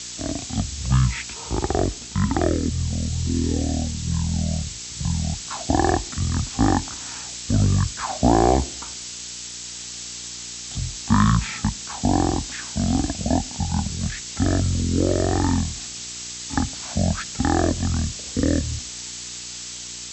uh, at least half the album or more we were we were tracking in fact when we tracked the basic tracks for that record it was done live at First Avenue club